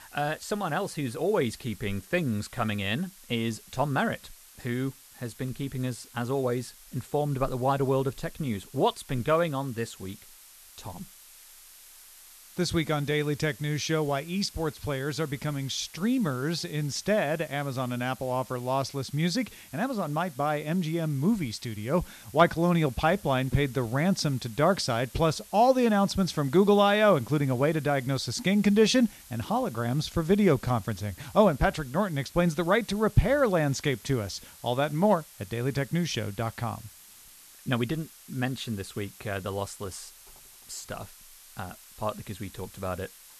Uh, someone else who's always keeping things coming in is Tom Merritt, who has been keeping us, as always, informed about the wider world of tech news. What's been going on this week, Tom? This week on Daily Tech News Show, why esports players are becoming streamers instead. Amazon and Apple offer lossless music, and Amazon might buy MGM Movie Studio. Why Colonial Pipeline paid the ransom to Darkseid, plus all the announcements from Google I.O., including a way to diagnose a skin condition and holograms for video conferencing. Oh, and Patrick Norton explains the right to repair landscape to us. All that and more at dailytechnewsshow.com. Now, we didn't mention this week uh, the lossless stuff. Uh, partly because we talked about it